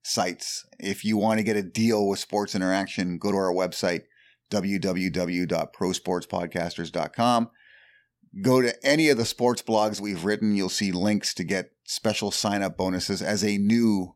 sites. If you want to get a deal with Sports Interaction, go to our website www.prosportspodcasters.com. Go to any of the sports blogs we've written, you'll see links to get special sign-up bonuses as a new